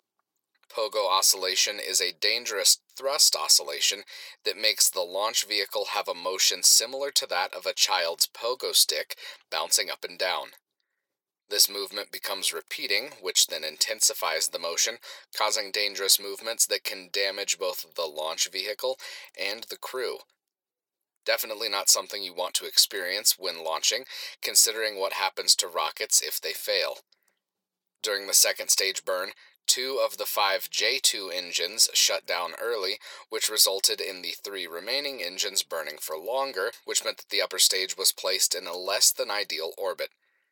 Pogo oscillation is a dangerous thrust oscillation that makes the launch vehicle have a motion similar to that of a child's pogo stick bouncing up and down. This movement becomes repeating, which then intensifies the motion, causing dangerous movements that can damage both the launch vehicle and the crew. Definitely not something you want to experience when launching, considering what happens to rockets if they fail. During the second stage burn, two of the five J2 engines shut down early, which resulted in the three remaining engines burning for longer, which meant that the upper stage was placed in a less than ideal orbit.